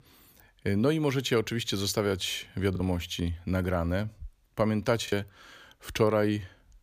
No, i możecie oczywiście zostawiać wiadomości nagrane. Pamiętacie, wczoraj